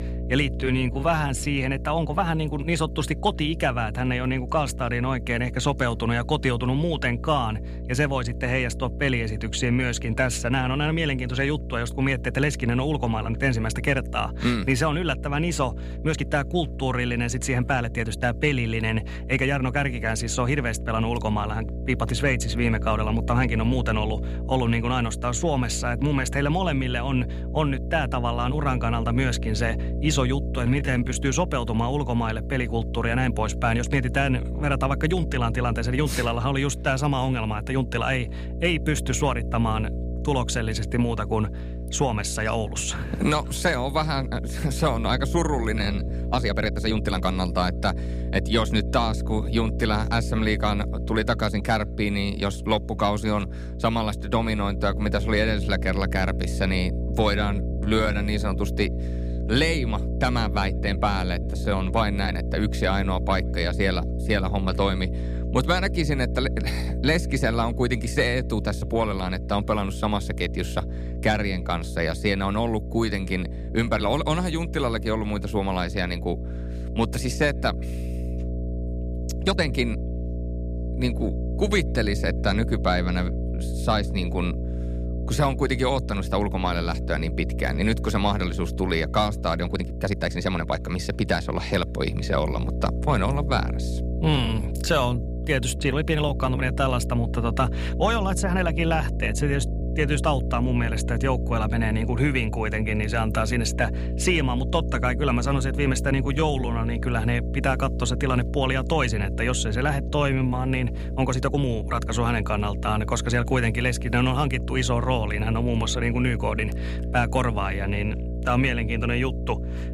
ja liittyy niin kuin vähän siihen, että onko vähän niin, kuin niin koti-ikävää, että hän ei ole niin kuin Kalstadien oikein ehkä sopeutunut ja kotiutunut muutenkaan ja se voi sitten heijastua peliesityksiin myöskin tässä. Nämähän on aina mielenkiintoisia juttuja, jos kun miettii, että Leskinen on ulkomailla nyt ensimmäistä kertaa. Mm niin se on yllättävän iso. Myöskin tämä kulttuurillinen, sitten siihen päälle tietysti tämä pelillinen, eikä Jarno Kärkikään siis ole hirveästi pelannut ulkomailla. Hän piipatti Sveitsissä viime kaudella, mutta hänkin on muuten ollut, ollut niin kuin ainoastaan Suomessa. Et mun mielestä heille molemmille on, on nyt tämä tavallaan uran kannalta myöskin se iso juttu, että miten pystyy sopeutumaan ulkomaille pelikulttuuri ja näin poispäin. Jos mietitään, verrataan vaikka Junttilan tilanteeseen, niin oli just tämä sama ongelma, että Junttila ei, ei pysty suorittamaan tuloksellisesti muuta kuin Suomessa ja Oulussa? No se on vähän, se on aika surullinen asia periaatteessa Juntilan kannalta, että, että, jos nyt taas kun Junttila SM tuli takaisin kärppiin, niin jos loppukausi on samanlaista dominointia kuin mitä se oli edellisellä kerralla kärpissä, niin voidaan lyödä niin sanotusti leima tämän väitteen päälle, että se on vain näin, että yksi ainoa paikka ja siellä, siellä homma toimii. Mutta mä näkisin, että Leskisellä on kuitenkin se etu tässä puolellaan, että on pelannut samassa ketjussa kärjen kanssa ja siinä on ollut kuitenkin ympärillä. Onhan Junttilallakin ollut muita suomalaisia, niin kuin, mutta siis se, että jotenkin niin kuin kuvittelisi, että nykypäivänä saisi, niin kun se on kuitenkin ottanut sitä ulkomaille lähtöä niin pitkään. niin Nyt kun se mahdollisuus tuli ja Kaanstaadi on kuitenkin käsittääkseni niin semmoinen paikka, missä pitäisi olla helppo ihmisen olla, mutta voin olla väärässä. Hmm. se on tietysti, siinä oli pieni loukkaantuminen ja tällaista, mutta tota, voi olla, että se hänelläkin lähtee. se tietysti, tietysti auttaa mun mielestä, että joukkueella menee niin kuin hyvin kuitenkin, niin se antaa sinne sitä siimaa. Mutta totta kai, kyllä mä sanoisin, että viimeistä niin kuin jouluna, niin kyllä pitää katsoa se tilanne puoli ja toisin. Että jos ei se lähde toimimaan, niin onko sitten joku muu ratkaisu hänen kannaltaan. Koska siellä kuitenkin leskinen on hankittu iso rooliin. Hän on muun muassa niin kuin Nykoodin pääkorvaaja, niin, Tämä on mielenkiintoinen juttu.